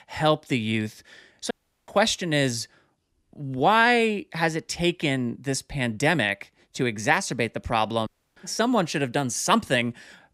help the youth so question is why has it taken this pandemic to exacerbate the problems? Someone should have done something